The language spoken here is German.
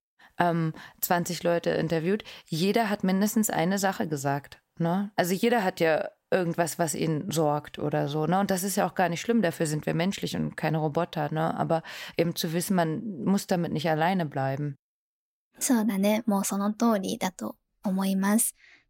ähm, 20 Leute interviewt. Jeder hat mindestens eine Sache gesagt. Ne? Also jeder hat ja. Irgendwas, was ihn sorgt oder so, no, Und das ist ja auch gar nicht schlimm. Dafür sind wir menschlich und keine Roboter, no? Aber eben zu wissen,